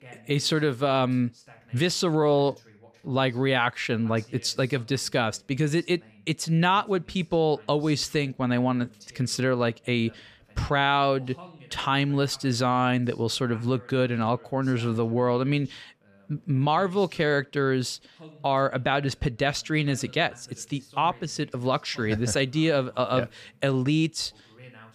a sort of um, visceral like reaction, like it's like of disgust, because it, it it's not what people always think when they want to consider like a proud timeless design that will sort of look good in all corners of the world. I mean, Marvel characters are about as pedestrian as it gets it's the opposite of luxury this idea of, of yeah. elite